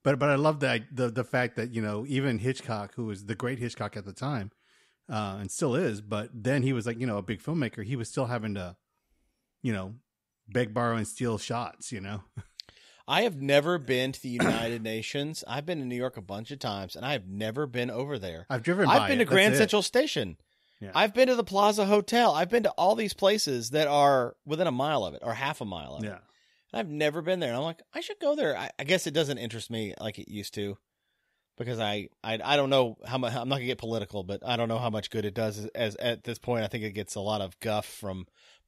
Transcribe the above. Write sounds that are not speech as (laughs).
But but I love the the fact that you know even Hitchcock, who was the great Hitchcock at the time, uh, and still is, but then he was like you know a big filmmaker. He was still having to, you know, beg, borrow, and steal shots. You know. (laughs) I have never yeah. been to the United (coughs) Nations. I've been to New York a bunch of times, and I have never been over there. I've driven. By I've been it. to That's Grand it. Central Station. Yeah. I've been to the Plaza Hotel. I've been to all these places that are within a mile of it or half a mile of yeah. it. Yeah, I've never been there. And I'm like, I should go there. I, I guess it doesn't interest me like it used to, because I I, I don't know how much, I'm not gonna get political, but I don't know how much good it does. As, as at this point, I think it gets a lot of guff from